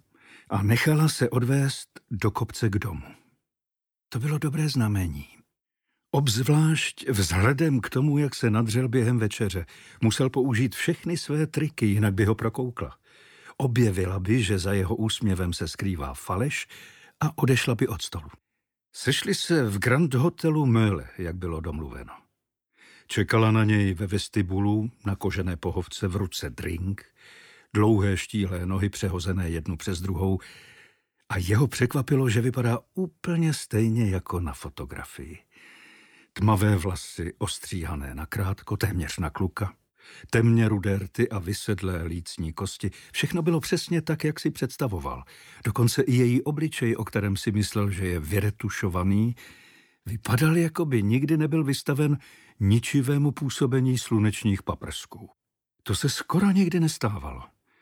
a nechala se odvést do kopce k domu. To bylo dobré znamení, Obzvlášť vzhledem k tomu, jak se nadřel během večeře, musel použít všechny své triky, jinak by ho prokoukla. Objevila by, že za jeho úsměvem se skrývá faleš a odešla by od stolu. Sešli se v Grand Hotelu Möle, jak bylo domluveno. Čekala na něj ve vestibulu, na kožené pohovce v ruce drink, dlouhé štíhlé nohy přehozené jednu přes druhou, a jeho překvapilo, že vypadá úplně stejně jako na fotografii tmavé vlasy ostříhané na krátko, téměř na kluka, temně ruderty a vysedlé lícní kosti. Všechno bylo přesně tak, jak si představoval. Dokonce i její obličej, o kterém si myslel, že je vyretušovaný, vypadal, jako by nikdy nebyl vystaven ničivému působení slunečních paprsků. To se skoro nikdy nestávalo.